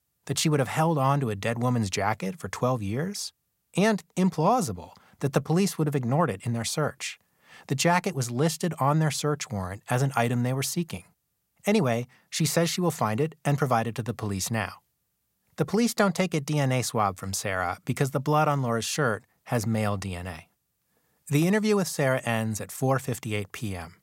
that she would have held on to a dead woman's jacket for 12 years? And implausible that the police would have ignored it in their search. The jacket was listed on their search warrant as an item they were seeking. Anyway, she says she will find it and provide it to the police now. The police don't take a DNA swab from Sarah because the blood on Laura's shirt has male DNA. The interview with Sarah ends at 4:58 p.m.